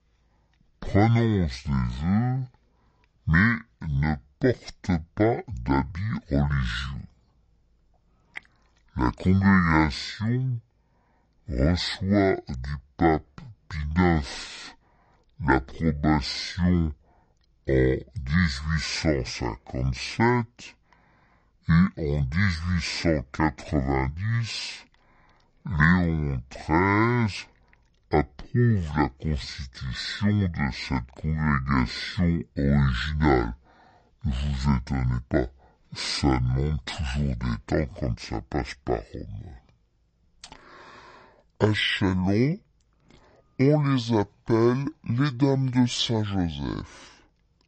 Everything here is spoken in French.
prononcent des vœux, mais ne portent pas d'habits religieux. La congrégation reçoit du pape Pie IX l'approbation en 1857 et en 1890, Léon XIII approuve la constitution de cette congrégation originale. Ne vous étonnez pas, ça demande toujours des temps quand ça passe par Rome. À Chalon, on les appelle les Dames de Saint-Joseph.